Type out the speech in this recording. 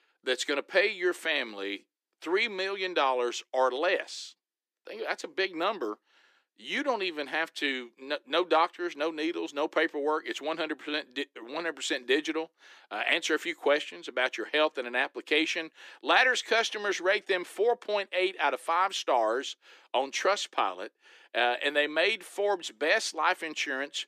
that's going to pay your family $3 million or less, that's a big number. You don't even have to, no doctors, no needles, no paperwork. It's 100%, di- 100% digital. Uh, answer a few questions about your health in an application. Ladder's customers rate them 4.8 out of 5 stars on TrustPilot, uh, and they made Forbes Best Life Insurance